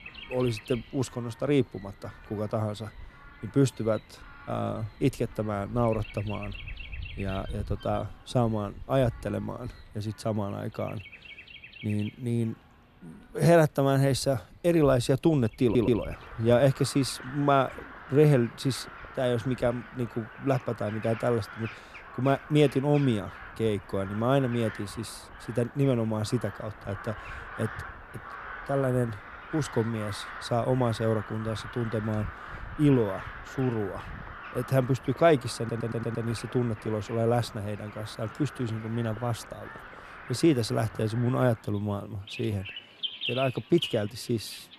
oli sitten uskonnosta riippumatta kuka tahansa, niin pystyvät uh, itkettämään, naurattamaan ja, ja tota, saamaan ajattelemaan ja sitten samaan aikaan, niin, niin herättämään heissä erilaisia tunnetiloja. Mm. Ja ehkä siis mä rehellisesti, siis tämä ei ole mikään niinku läppä tai mitään tällaista, mutta kun mä mietin omia keikkoja, niin mä aina mietin siis sitä nimenomaan sitä kautta, että et, et tällainen uskonmies saa oman seurakuntaansa tuntemaan iloa, surua. Että hän pystyy kaikissa niissä tunnetiloissa olemaan läsnä heidän kanssaan. Pystyisin minä vastaavalla. Ja siitä se lähtee se mun ajattelumaailma siihen. Teillä aika pitkälti siis